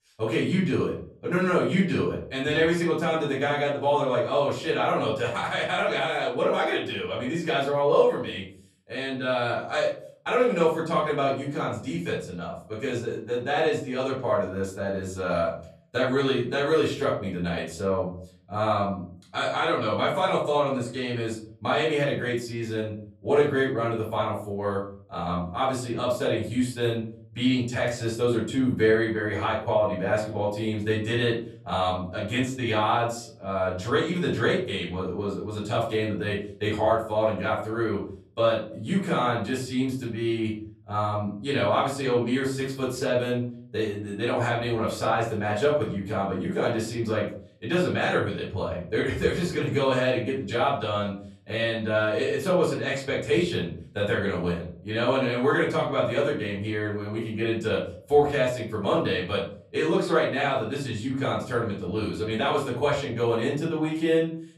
okay, you do it. Oh, no, no, no! You do it, and then every single time that the guy got the ball, they're like, "Oh shit! I don't know. To, I, I don't. What am I going to do? I mean, these guys are all over me, and uh, I, I don't even know if we're talking about UConn's defense enough because th- that is the other part of this that is uh, that really that really struck me tonight. So, um, I, I don't know. My final thought on this game is Miami had a great season. What a great run to the Final Four! Um, obviously upsetting Houston. Beating Texas, those are two very, very high quality basketball teams. They did it um, against the odds. Uh, Drake, even the Drake game was, was was a tough game that they they hard fought and got through. But UConn just seems to be, um, you know, obviously o'meara six foot seven. They they don't have anyone of size to match up with UConn, but UConn just seems like it doesn't matter who they play. They're they're just going to go ahead and get the job done, and uh, it, it's almost an expectation that they're going to win. You know, and and we're going to talk about the other game here, and when we can get into forecasting for Monday. But it looks right now that this is UConn's tournament to lose. I mean, that was the question going into the weekend,